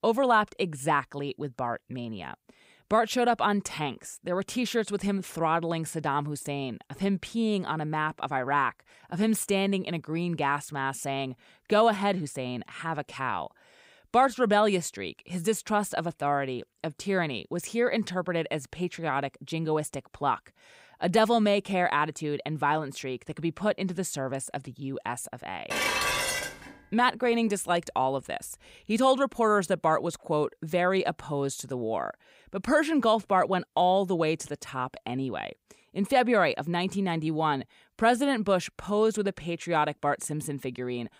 overlapped exactly with Bart Mania. Bart showed up on tanks. There were t shirts with him throttling Saddam Hussein, of him peeing on a map of Iraq, of him standing in a green gas mask saying, Go ahead, Hussein, have a cow. Bart's rebellious streak, his distrust of authority, of tyranny, was here interpreted as patriotic, jingoistic pluck, a devil may care attitude and violent streak that could be put into the service of the US of A. Matt Groening disliked all of this. He told reporters that Bart was, quote, very opposed to the war. But Persian Gulf Bart went all the way to the top anyway. In February of 1991, President Bush posed with a patriotic Bart Simpson figurine